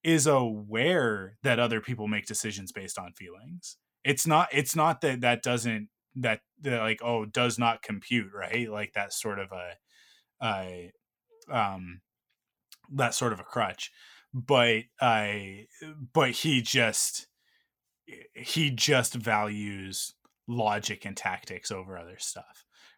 is aware that other people make decisions based on feelings. It's not it's not that that doesn't that, that like oh does not compute, right? Like that sort of a, a um that sort of a crutch, but I uh, but he just he just values logic and tactics over other stuff,